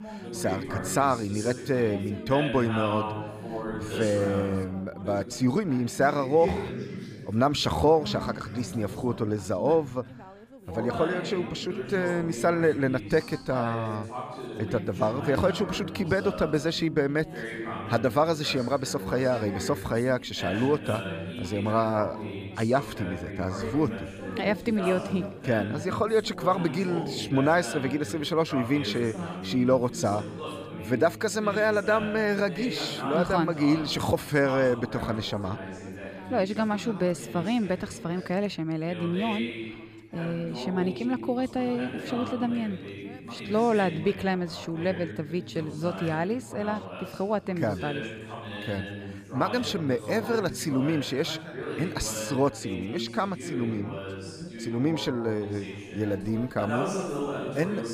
שיער קצר, היא נראית מין טומבוי מאוד. ובציורים היא עם שיער ארוך, אמנם שחור, שאחר כך דיסני הפכו אותו לזהוב, אבל יכול להיות שהוא פשוט ניסה לנתק את ה... את הדבר, ויכול להיות שהוא פשוט כיבד אותה בזה שהיא באמת, הדבר הזה שהיא אמרה בסוף חייה, הרי בסוף חייה, כששאלו אותה, אז היא אמרה, עייפתי מזה, תעזבו אותי. עייפתי מלהיות היא. כן, אז יכול להיות שכבר בגיל 18 וגיל 23 הוא הבין ש- שהיא לא רוצה, ודווקא זה מראה על אדם רגיש, לא על נכון. אדם מגעיל שחופר בתוך הנשמה. לא, יש גם משהו בספרים, בטח ספרים כאלה שהם אלה דמיון, שמעניקים לקורא את האפשרות לדמיין. פשוט לא להדביק להם איזשהו לבל תווית של זאתי אליס, אלא תבחרו אתם את כן, זאת אליס. כן. מה גם שמעבר לצילומים שיש, אין עשרות צילומים, יש כמה צילומים, צילומים של אה, ילדים, כאמור, אין